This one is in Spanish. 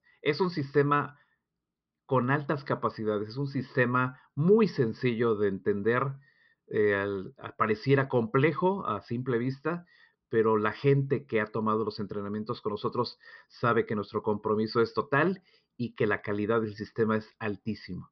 Es un sistema con altas capacidades, es un sistema muy sencillo de entender. Eh, al, pareciera complejo a simple vista, pero la gente que ha tomado los entrenamientos con nosotros sabe que nuestro compromiso es total y que la calidad del sistema es altísima.